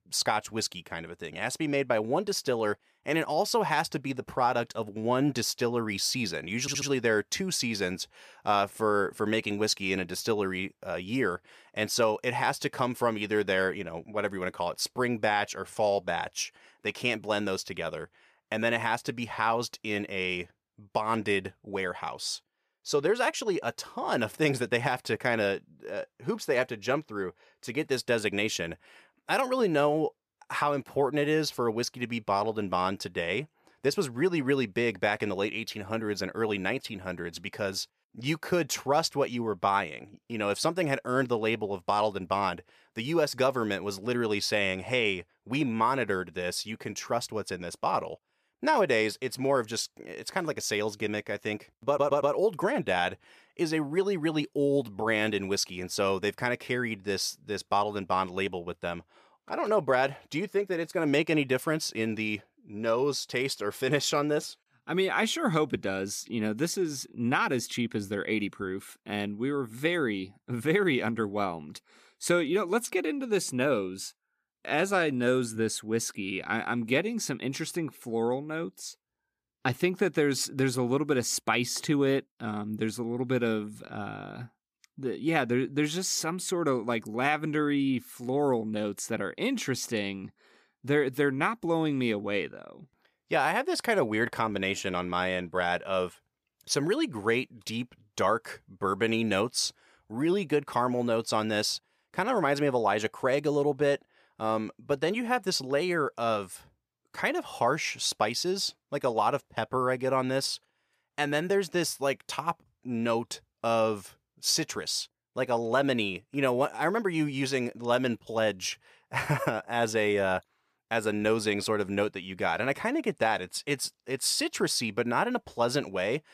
scotch whiskey kind of a thing. It has to be made by one distiller, and it also has to be the product of one distillery season. Usually there are two seasons uh, for, for making whiskey in a distillery uh, year. And so it has to come from either their, you know, whatever you want to call it, spring batch or fall batch. They can't blend those together. And then it has to be housed in a bonded warehouse. So, there's actually a ton of things that they have to kind of uh, hoops they have to jump through to get this designation. I don't really know how important it is for a whiskey to be bottled and bond today. This was really, really big back in the late 1800s and early 1900s because you could trust what you were buying. You know, if something had earned the label of bottled and bond, the US government was literally saying, hey, we monitored this, you can trust what's in this bottle nowadays it's more of just it's kind of like a sales gimmick i think but old granddad is a really really old brand in whiskey and so they've kind of carried this this bottled and bond label with them i don't know brad do you think that it's going to make any difference in the nose taste or finish on this i mean i sure hope it does you know this is not as cheap as their 80 proof and we were very very underwhelmed so you know let's get into this nose as I nose this whiskey, I, I'm getting some interesting floral notes. I think that there's there's a little bit of spice to it. Um, there's a little bit of uh, the, yeah. There, there's just some sort of like lavendery floral notes that are interesting. They're they're not blowing me away though. Yeah, I have this kind of weird combination on my end, Brad, of some really great deep dark bourbony notes. Really good caramel notes on this. Kind of reminds me of Elijah Craig a little bit um but then you have this layer of kind of harsh spices like a lot of pepper i get on this and then there's this like top note of citrus like a lemony you know i remember you using lemon pledge as a uh as a nosing sort of note that you got and i kind of get that it's it's it's citrusy but not in a pleasant way